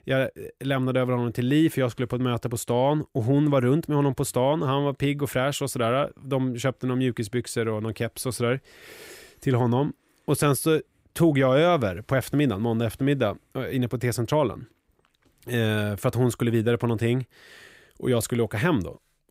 Jag lämnade över honom till Li för jag skulle på ett möte på stan. Och Hon var runt med honom på stan. Han var pigg och fräsch. Och sådär. De köpte några mjukisbyxor och någon keps och sådär till honom. Och Sen så tog jag över på eftermiddagen, måndag eftermiddag inne på T-centralen. För att hon skulle vidare på någonting. Och jag skulle åka hem då.